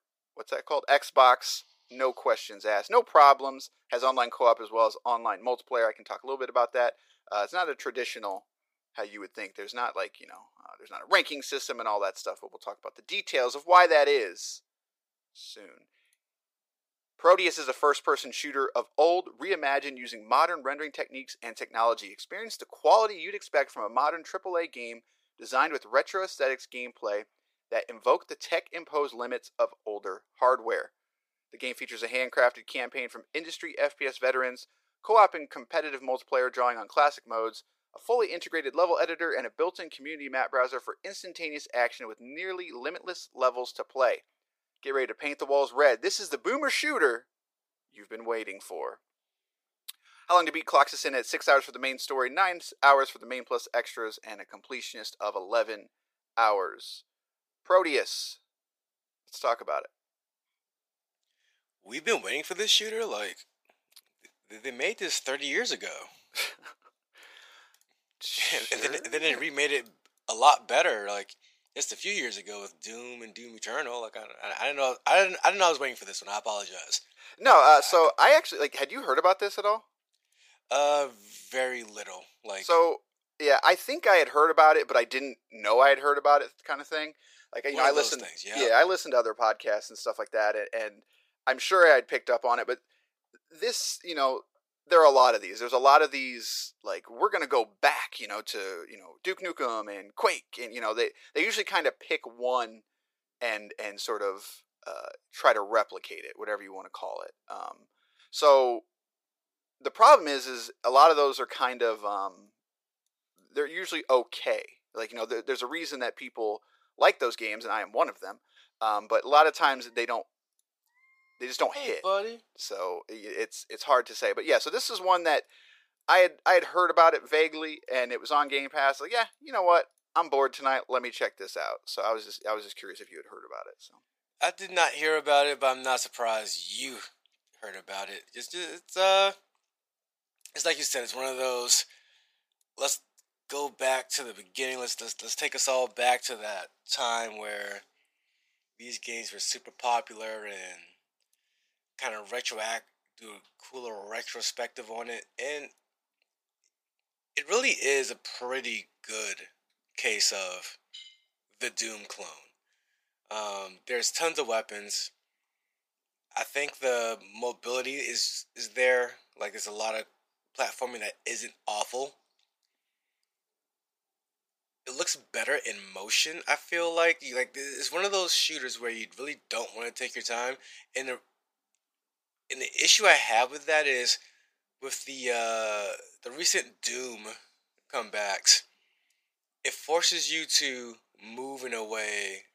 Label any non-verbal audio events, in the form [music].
what's that called Xbox. No questions asked, no problems. Has online co-op as well as online multiplayer. I can talk a little bit about that. Uh, it's not a traditional, how you would think. There's not like you know, uh, there's not a ranking system and all that stuff. But we'll talk about the details of why that is soon. Proteus is a first-person shooter of old reimagined using modern rendering techniques and technology. Experience the quality you'd expect from a modern AAA game, designed with retro aesthetics gameplay that invoke the tech-imposed limits of older hardware. The game features a handcrafted campaign from industry FPS veterans, co op and competitive multiplayer drawing on classic modes, a fully integrated level editor, and a built in community map browser for instantaneous action with nearly limitless levels to play. Get ready to paint the walls red. This is the boomer shooter you've been waiting for. How long to beat Clocks us in at six hours for the main story, nine hours for the main plus extras, and a completionist of 11 hours? Proteus. Let's talk about it. We've been waiting for this shooter. Like, they made this thirty years ago, [laughs] sure? and, then, and then they remade it a lot better. Like, just a few years ago with Doom and Doom Eternal. Like, I, I don't know. I didn't. I didn't know I was waiting for this one. I apologize. No. But, uh So I, I, I actually like. Had you heard about this at all? Uh, very little. Like, so yeah, I think I had heard about it, but I didn't know I had heard about it. Kind of thing. Like, you know, of I listen. Things, yeah. yeah, I listen to other podcasts and stuff like that, and i'm sure i'd picked up on it but this you know there are a lot of these there's a lot of these like we're going to go back you know to you know duke nukem and quake and you know they they usually kind of pick one and and sort of uh try to replicate it whatever you want to call it um so the problem is is a lot of those are kind of um they're usually okay like you know th- there's a reason that people like those games and i am one of them um but a lot of times they don't they just don't hey, hit. buddy. So it's it's hard to say, but yeah, so this is one that I had I had heard about it vaguely and it was on Game Pass like, yeah, you know what? I'm bored tonight. Let me check this out. So I was just I was just curious if you had heard about it. So I did not hear about it, but I'm not surprised you heard about it. Just it's, it's uh it's like you said it's one of those let's go back to the beginning. Let's let's, let's take us all back to that time where these games were super popular and kind of retroact do a cooler retrospective on it and it really is a pretty good case of the doom clone um there's tons of weapons i think the mobility is is there like there's a lot of platforming that isn't awful it looks better in motion i feel like like it's one of those shooters where you really don't want to take your time and the and the issue I have with that is, with the uh, the recent Doom comebacks, it forces you to move in a way